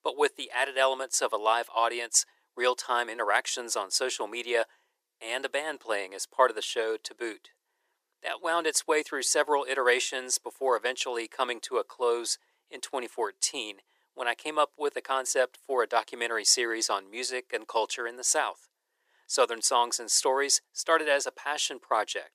but with the added elements of a live audience, real time interactions on social media, and a band playing as part of the show to boot. That wound its way through several iterations before eventually coming to a close in 2014. When I came up with a concept for a documentary series on music and culture in the South, Southern Songs and Stories started as a passion